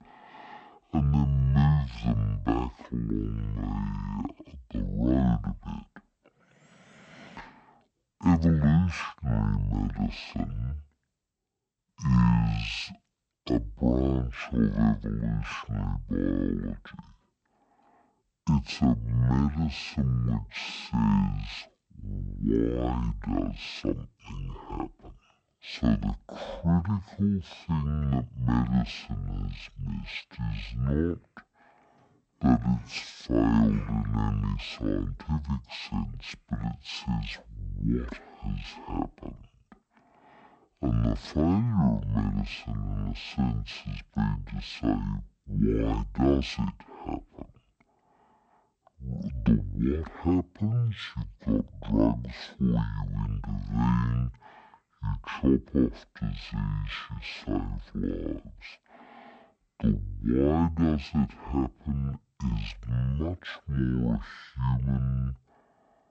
and then move them back along the the road a bit." Evolutionary medicine is. A branch of evolutionary biology. It's a medicine which says, why does something happen? So the critical thing that medicine has missed is not that it's failed in any scientific sense, but it says, what has happened? And the failure of medicine, in a sense, has been to say, why does it happen? The what happens, you've got drugs for, you intervene, you chop off disease, you save lives. The why does it happen is much more a human